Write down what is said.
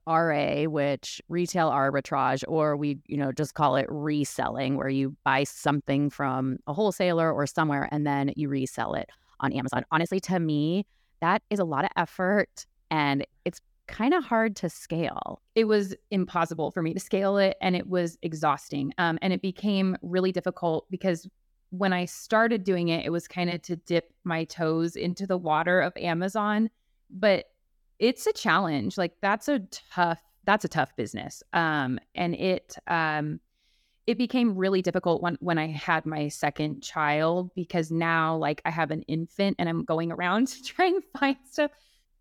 ra which retail arbitrage or we you know just call it reselling where you buy something from a wholesaler or somewhere and then you resell it on amazon honestly to me that is a lot of effort and it's kind of hard to scale it was impossible for me to scale it and it was exhausting um and it became really difficult because when i started doing it it was kind of to dip my toes into the water of amazon but it's a challenge like that's a tough that's a tough business um and it um it became really difficult when when i had my second child because now like i have an infant and i'm going around to try and find stuff